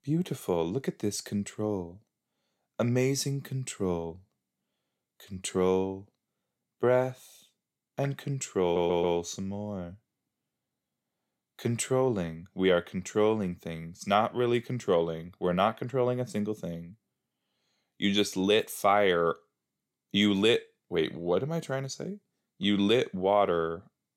Beautiful. Look at this control. Amazing control. Control, breath, and control some more. Controlling. We are controlling things. Not really controlling. We're not controlling a single thing. You just lit fire. You lit. Wait, what am I trying to say? You lit water